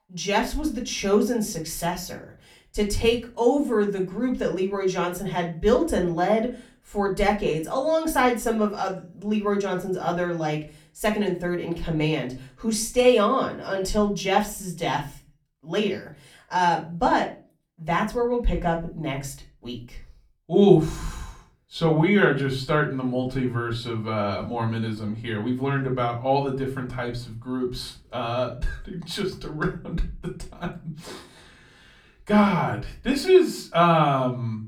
Jeffs was the chosen successor to take over the group that Leroy Johnson had built and led. For decades, alongside some of uh, Leroy Johnson's other like second and third in command, who stay on until Jeff's death later. Uh, but that's where we'll pick up next week. Oof. So we are just starting the multiverse of uh Mormonism here. We've learned about all the different types of groups uh that are just around at the time. God, this is um